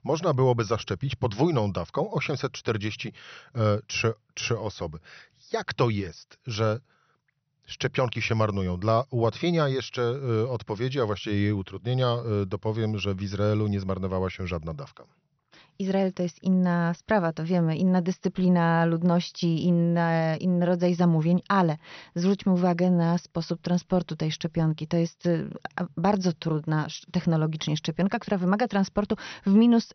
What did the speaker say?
można byłoby zaszczepić podwójną dawką 843 osoby. Jak to jest, że szczepionki się marnują. Dla ułatwienia jeszcze odpowiedzi, a właściwie jej utrudnienia, dopowiem, że w Izraelu nie zmarnowała się żadna dawka. Izrael to jest inna sprawa, to wiemy, inna dyscyplina ludności, inna, inny rodzaj zamówień, ale zwróćmy uwagę na sposób transportu tej szczepionki. To jest bardzo trudna technologicznie szczepionka, która wymaga transportu w minus